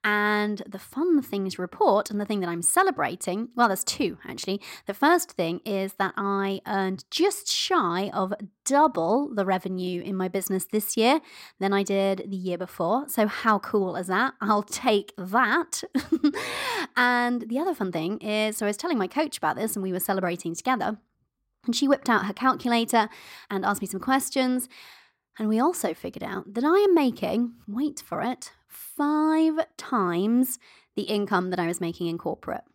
And the fun things report and the thing that I'm celebrating well, there's two actually. The first thing is that I earned just shy of double the revenue in my business this year than I did the year before. So how cool is that? I'll I'll take that. and the other fun thing is, so I was telling my coach about this and we were celebrating together. And she whipped out her calculator and asked me some questions. And we also figured out that I am making, wait for it, five times the income that I was making in corporate.